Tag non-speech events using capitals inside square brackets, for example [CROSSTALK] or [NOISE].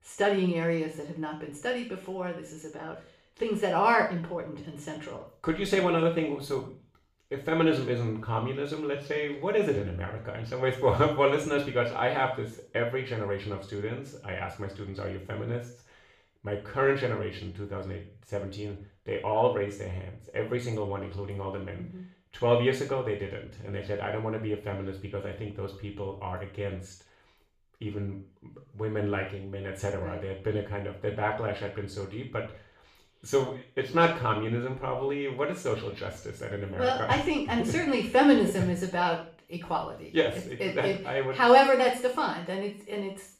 studying areas that have not been studied before. This is about things that are important and central. Could you say one other thing so if feminism isn't communism, let's say, what is it in America? In some ways, for for listeners, because I have this every generation of students, I ask my students, "Are you feminists?" My current generation, two thousand seventeen, they all raised their hands, every single one, including all the men. Mm-hmm. Twelve years ago, they didn't, and they said, "I don't want to be a feminist because I think those people are against even women liking men, etc." Right. There had been a kind of the backlash had been so deep, but. So, it's not communism, probably. What is social justice that in America? Well, I think i certainly feminism is about [LAUGHS] equality. Yes, it, it, I, it, it, I would... however, that's defined, and it's and it's